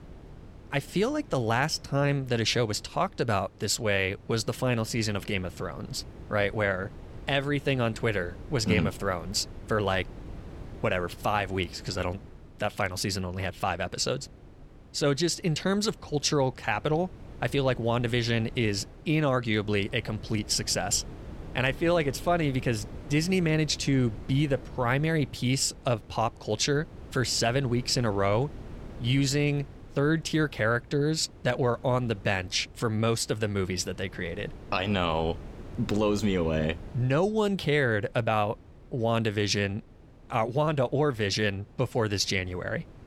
I feel like the last time that a show was talked about this way was the final season of Game of Thrones right where everything on Twitter was mm-hmm. Game of Thrones for like whatever 5 weeks cuz I don't that final season only had 5 episodes so, just in terms of cultural capital, I feel like WandaVision is inarguably a complete success, and I feel like it's funny because Disney managed to be the primary piece of pop culture for seven weeks in a row using third-tier characters that were on the bench for most of the movies that they created. I know, blows me away. No one cared about WandaVision, uh, Wanda or Vision before this January.